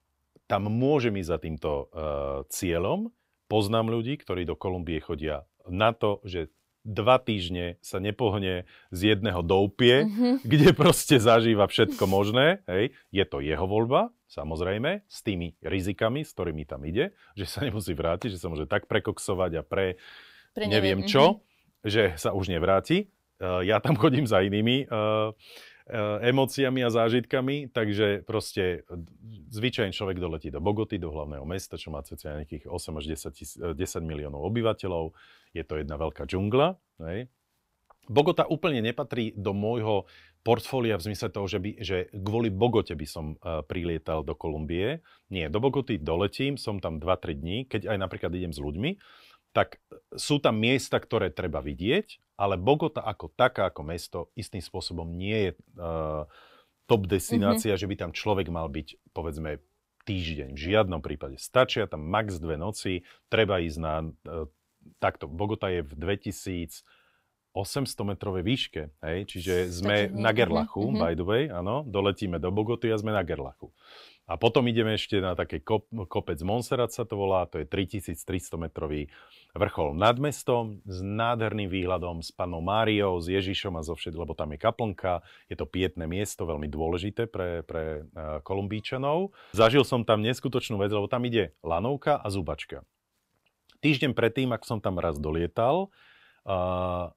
tam môžem ísť za týmto e, cieľom. Poznám ľudí, ktorí do Kolumbie chodia na to, že dva týždne sa nepohne z jedného doupie, uh-huh. kde proste zažíva všetko možné. Hej. Je to jeho voľba, samozrejme, s tými rizikami, s ktorými tam ide, že sa nemusí vrátiť, že sa môže tak prekoksovať a pre, pre neviem čo, uh-huh. že sa už nevráti. Uh, ja tam chodím za inými uh, emociami a zážitkami, takže proste zvyčajne človek doletí do Bogoty, do hlavného mesta, čo má cca 8 až 10, tis, 10 miliónov obyvateľov, je to jedna veľká džungla, Ne? Bogota úplne nepatrí do môjho portfólia v zmysle toho, že, by, že kvôli Bogote by som prilietal do Kolumbie. Nie, do Bogoty doletím, som tam 2-3 dní, keď aj napríklad idem s ľuďmi, tak sú tam miesta, ktoré treba vidieť, ale Bogota ako taká, ako mesto istým spôsobom nie je uh, top destinácia, uh-huh. že by tam človek mal byť, povedzme, týždeň. V žiadnom prípade stačia tam max dve noci, treba ísť na... Uh, takto, Bogota je v 2800 m výške, hej? čiže sme Takže, na Gerlachu, uh-huh. by the way, áno, doletíme do Bogoty a sme na Gerlachu. A potom ideme ešte na také kop, kopec Monserrat sa to volá, to je 3300 metrový vrchol nad mestom s nádherným výhľadom s panom Máriou, s Ježišom a zo všetkým lebo tam je kaplnka. Je to pietné miesto, veľmi dôležité pre, pre kolumbíčanov. Zažil som tam neskutočnú vec, lebo tam ide lanovka a zubačka. Týždeň predtým, ak som tam raz dolietal, uh,